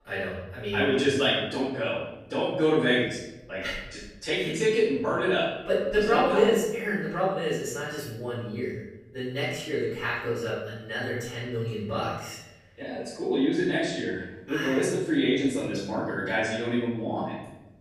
I don't I mean I would just like don't go don't go to Vegas like just take your ticket and burn it up but just the problem is Aaron the problem is it's not just one year the next year the cap goes up another 10 million bucks. Yeah, that's cool. Use it next year. The the list of free agents on this market are guys you don't even want.